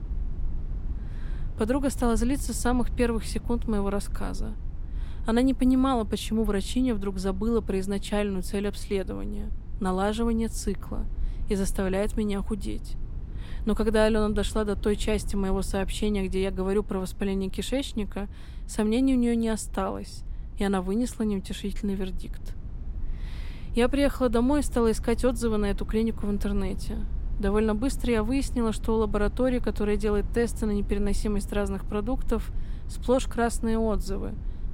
Подруга стала злиться с самых первых секунд моего рассказа. Она не понимала, почему врачиня вдруг забыла про изначальную цель обследования — налаживание цикла — и заставляет меня худеть. Но когда Алена дошла до той части моего сообщения, где я говорю про воспаление кишечника, сомнений у нее не осталось, и она вынесла неутешительный вердикт. Я приехала домой и стала искать отзывы на эту клинику в интернете. Довольно быстро я выяснила, что у лаборатории, которая делает тесты на непереносимость разных продуктов, сплошь красные отзывы,